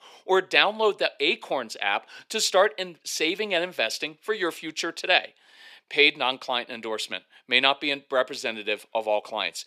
or download the Acorns app to start. In saving and investing for your future today. Paid non client endorsement may not be representative of all clients.